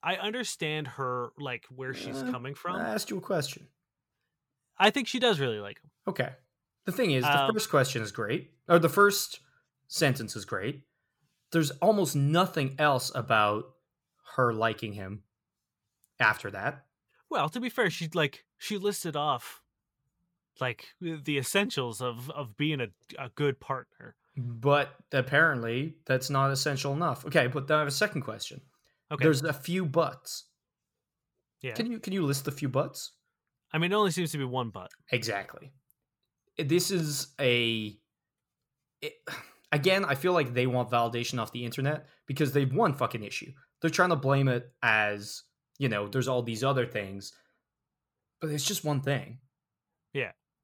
I understand her, like where she's uh, coming from. I asked you a question. I think she does really like him. Okay. The thing is, the um, first question is great, or the first sentence is great. There's almost nothing else about her liking him after that well to be fair she like she listed off like the essentials of of being a, a good partner but apparently that's not essential enough okay but then i have a second question okay there's a few buts yeah can you can you list a few buts i mean it only seems to be one but exactly this is a it, again i feel like they want validation off the internet because they've one fucking issue they're trying to blame it as you know there's all these other things, but it's just one thing, yeah,